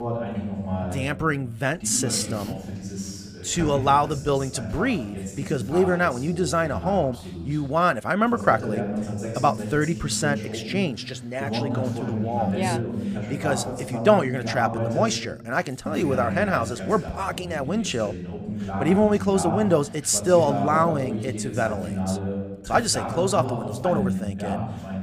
dampering vent system to allow the building to breathe. Because believe it or not, when you design a home, you want, if I remember correctly, about thirty percent exchange just naturally going through the walls. Yeah. Because if you don't, you're gonna trap in the moisture. And I can tell you with our hen houses, we're blocking that wind chill. But even when we close the windows, it's still allowing it to ventilate. So I just say close off the windows, don't overthink it.